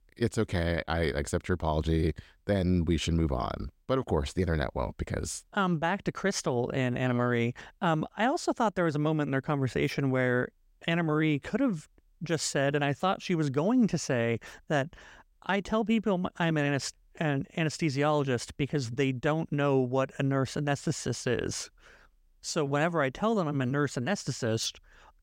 it's okay. I accept your apology, then we should move on. But of course the internet won't because Um back to Crystal and Anna Marie. Um, I also thought there was a moment in their conversation where Anna Marie could have just said and i thought she was going to say that i tell people i'm an, anest- an anesthesiologist because they don't know what a nurse anesthesist is so whenever i tell them i'm a nurse anesthesist